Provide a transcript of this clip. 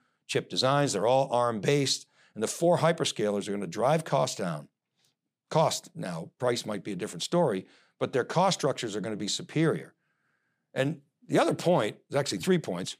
chip designs. they're all arm-based, and the four hyperscalers are going to drive cost down. cost now, price might be a different story, but their cost structures are going to be superior. and the other point, there's actually three points.